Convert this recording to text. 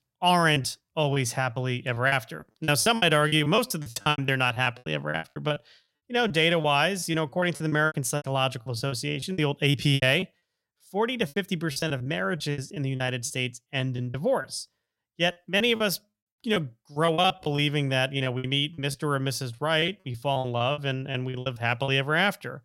aren't always happily ever after. Now, some might argue most of the time they're not happily ever after. But, you know, data wise, you know, according to the American Psychological Association, the old APA, 40 to 50 percent of marriages in the United States end in divorce. Yet many of us, you know, grow up believing that, you know, we meet Mr. or Mrs. Right. We fall in love and, and we live happily ever after.